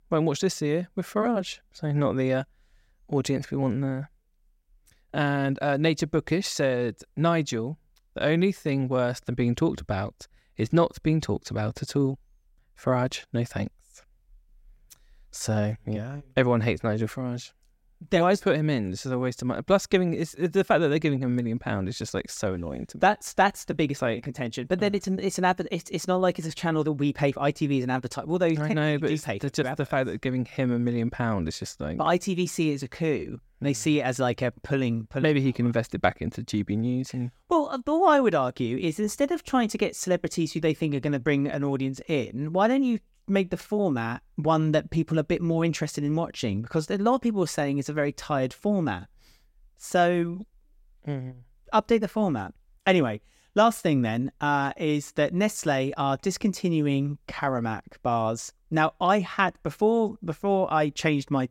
won't watch this year with Farage. So, not the uh, audience we want in there. And uh, Nature Bookish said, Nigel, the only thing worse than being talked about is not being talked about at all. Farage, no thanks. So, yeah, yeah everyone hates Nigel Farage. They always put him in this is a waste of money. Plus giving is the fact that they're giving him a million pound is just like so annoying to me. That's that's the biggest like contention. But oh. then it's an, it's an ad, it's, it's not like it's a channel that we pay for ITV is an advertisement. Well you know but it's pay the, for just the rabbits. fact that giving him a million pounds is just like But ITV see IT is a coup. Mm. And they see it as like a pulling, pulling Maybe he can invest it back into G B news mm. well Well I would argue is instead of trying to get celebrities who they think are gonna bring an audience in, why don't you Make the format one that people are a bit more interested in watching because a lot of people are saying it's a very tired format so mm-hmm. update the format anyway last thing then uh is that nestle are discontinuing caramac bars now i had before before i changed my